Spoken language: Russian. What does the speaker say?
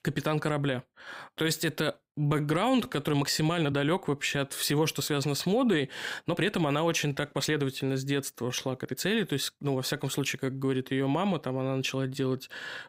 Капитан корабля. То есть это бэкграунд, который максимально далек вообще от всего, что связано с модой, но при этом она очень так последовательно с детства шла к этой цели. То есть, ну, во всяком случае, как говорит ее мама, там она начала